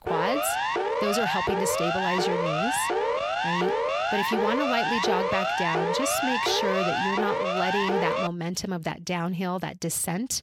quads. Those are helping to stabilize your knees, right? But if you want to lightly jog back down, just make sure that you're not letting that momentum of that downhill, that descent,